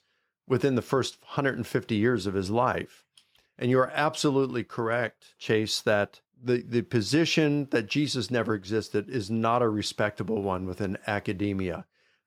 within the first 150 years of his life and you are absolutely correct chase that the, the position that jesus never existed is not a respectable one within academia